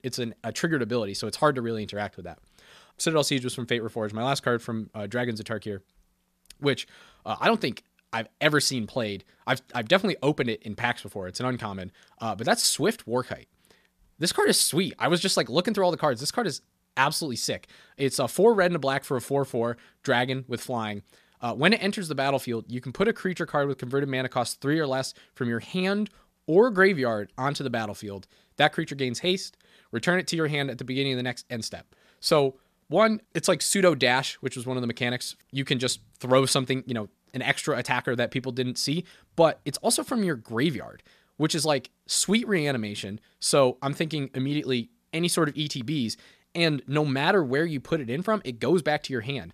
it's an, a triggered ability. So it's hard to really interact with that. Citadel Siege was from Fate Reforged. My last card from uh, Dragons of Tarkir, which uh, I don't think I've ever seen played. I've, I've definitely opened it in packs before. It's an uncommon. Uh, but that's Swift Warkite. This card is sweet. I was just like looking through all the cards. This card is absolutely sick. It's a four red and a black for a four four dragon with flying. Uh, when it enters the battlefield, you can put a creature card with converted mana cost three or less from your hand or graveyard onto the battlefield. That creature gains haste. Return it to your hand at the beginning of the next end step. So. One, it's like pseudo dash, which was one of the mechanics. You can just throw something, you know, an extra attacker that people didn't see, but it's also from your graveyard, which is like sweet reanimation. So I'm thinking immediately any sort of ETBs, and no matter where you put it in from, it goes back to your hand.